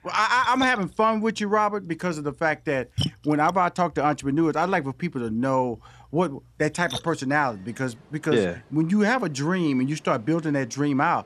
feel you, man. And so I, I'm having fun with you, Robert, because of the fact that whenever I talk to entrepreneurs, I'd like for people to know what that type of personality. Because because yeah. when you have a dream and you start building that dream out,